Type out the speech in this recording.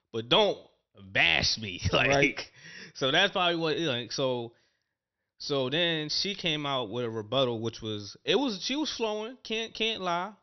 but don't bash me like right. so that's probably what like so so then she came out with a rebuttal which was it was she was flowing can't can't lie